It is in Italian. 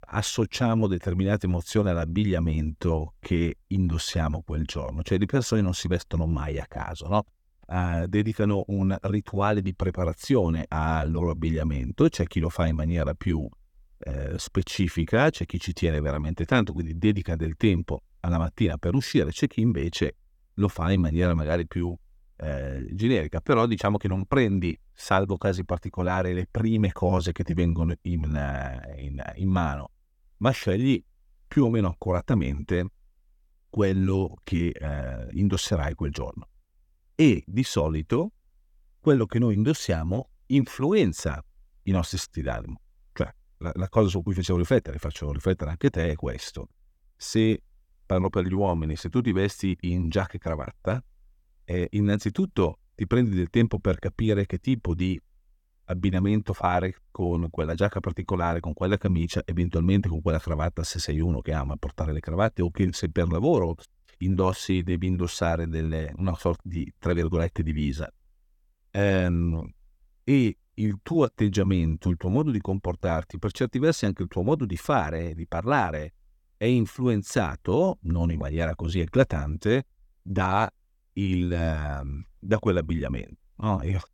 associamo determinate emozioni all'abbigliamento che indossiamo quel giorno. Cioè le persone non si vestono mai a caso, no? eh, dedicano un rituale di preparazione al loro abbigliamento. C'è chi lo fa in maniera più eh, specifica, c'è chi ci tiene veramente tanto, quindi dedica del tempo alla mattina per uscire. C'è chi invece lo fa in maniera magari più generica però diciamo che non prendi salvo casi particolari le prime cose che ti vengono in, in, in mano ma scegli più o meno accuratamente quello che eh, indosserai quel giorno e di solito quello che noi indossiamo influenza i nostri stili animi. cioè la, la cosa su cui facevo riflettere faccio riflettere anche te è questo se parlo per gli uomini se tu ti vesti in giacca e cravatta innanzitutto ti prendi del tempo per capire che tipo di abbinamento fare con quella giacca particolare, con quella camicia, eventualmente con quella cravatta, se sei uno che ama portare le cravate, o che se per lavoro indossi, devi indossare delle, una sorta di, tra virgolette, divisa. E il tuo atteggiamento, il tuo modo di comportarti, per certi versi anche il tuo modo di fare, di parlare, è influenzato, non in maniera così eclatante, da... Il, da quell'abbigliamento oh, io,